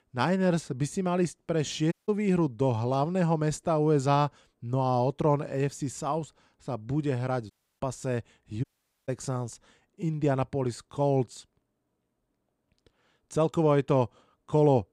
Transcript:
Niners by si mali pre šiestu výhru do hlavného mesta USA, no a o trón AFC South sa bude hrať v zápase Houston Texans, Indianapolis Colts Celkovo je to kolo